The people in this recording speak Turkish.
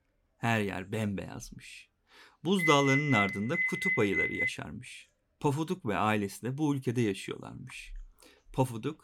yer bembeyazmış. Buz dağlarının ardında kutup ayıları yaşarmış. Pofuduk ve ailesi de bu ülkede yaşıyorlarmış. Pofuduk